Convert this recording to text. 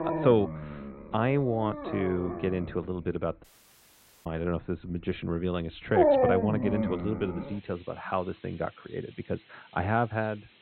Uh, so I want to get into a little bit about the, mind, I don't know if this is a magician revealing his tricks, but I want to get into a little bit of the details about how this thing got created because I have had,